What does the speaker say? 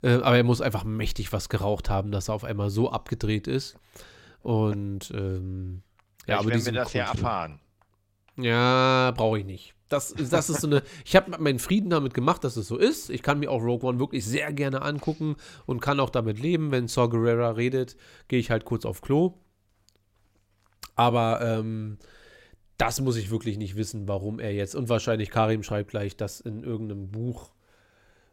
aber er muss einfach mächtig was geraucht haben, dass er auf einmal so abgedreht ist. Und ähm, ja, aber wenn wir das Konto, hier ja erfahren. Ja, brauche ich nicht. Das, das ist so eine. ich habe meinen Frieden damit gemacht, dass es so ist. Ich kann mir auch Rogue One wirklich sehr gerne angucken und kann auch damit leben. Wenn Saw redet, gehe ich halt kurz auf Klo. Aber ähm, das muss ich wirklich nicht wissen, warum er jetzt. Und wahrscheinlich Karim schreibt gleich, dass in irgendeinem Buch äh,